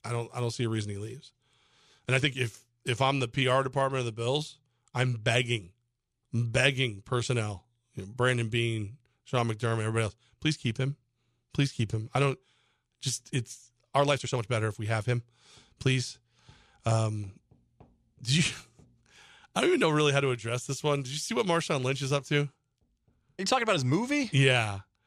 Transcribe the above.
I don't. I don't see a reason he leaves, and I think if if I'm the PR department of the Bills, I'm begging, begging personnel, you know, Brandon Bean, Sean McDermott, everybody else, please keep him, please keep him. I don't. Just it's our lives are so much better if we have him. Please. Um, Do you? I don't even know really how to address this one. Did you see what Marshawn Lynch is up to? Are you talking about his movie? Yeah.